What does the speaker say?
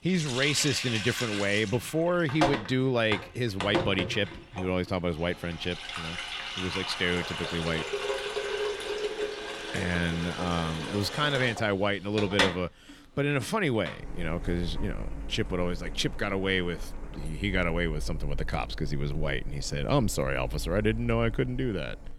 he's racist in a different way before he would do like his white buddy chip he would always talk about his white friend chip you know who was like stereotypically white and um it was kind of anti-white in a little bit of a but in a funny way you know because you know chip would always like chip got away with he got away with something with the cops because he was white and he said oh, i'm sorry officer i didn't know i couldn't do that